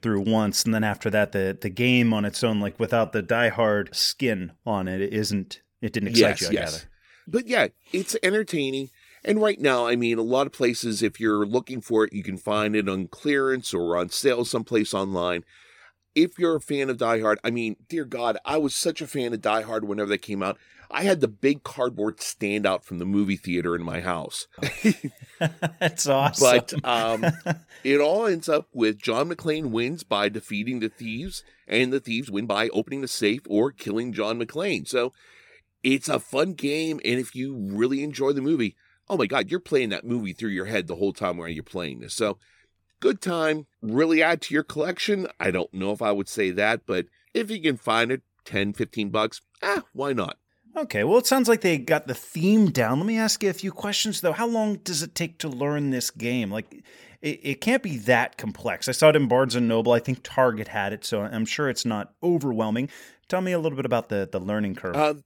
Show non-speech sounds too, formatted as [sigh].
through once, and then after that, the the game on its own, like without the diehard skin on it, it isn't. It didn't excite yes, you. I yes. gather. But yeah, it's entertaining. And right now, I mean, a lot of places. If you're looking for it, you can find it on clearance or on sale someplace online. If you're a fan of Die Hard, I mean, dear God, I was such a fan of Die Hard whenever that came out. I had the big cardboard standout from the movie theater in my house. [laughs] That's awesome. But um, it all ends up with John McClane wins by defeating the thieves, and the thieves win by opening the safe or killing John McClane. So it's a fun game. And if you really enjoy the movie, oh my god, you're playing that movie through your head the whole time while you're playing this. So good time. Really add to your collection. I don't know if I would say that, but if you can find it, 10-15 bucks, ah, eh, why not? Okay, well it sounds like they got the theme down. Let me ask you a few questions though. How long does it take to learn this game? Like it, it can't be that complex. I saw it in Bards and Noble. I think Target had it, so I'm sure it's not overwhelming. Tell me a little bit about the, the learning curve um,